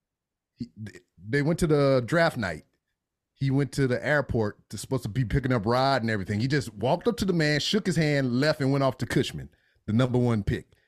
he, they went to the draft night. He went to the airport to supposed to be picking up Rod and everything. He just walked up to the man, shook his hand, left, and went off to Cushman, the number one pick